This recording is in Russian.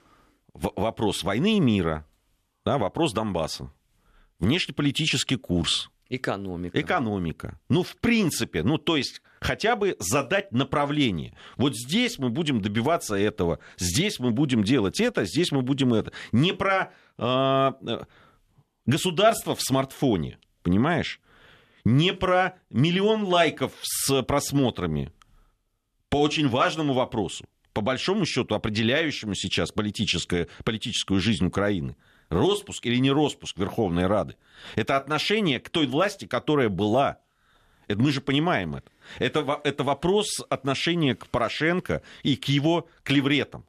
в- вопрос войны и мира да, вопрос донбасса внешнеполитический курс экономика экономика ну в принципе ну то есть хотя бы задать направление вот здесь мы будем добиваться этого здесь мы будем делать это здесь мы будем это не про государство в смартфоне понимаешь не про миллион лайков с а, просмотрами по очень важному вопросу, по большому счету определяющему сейчас политическое, политическую жизнь Украины: распуск или не распуск Верховной Рады, это отношение к той власти, которая была. Это мы же понимаем это. это. Это вопрос отношения к Порошенко и к его клевретам,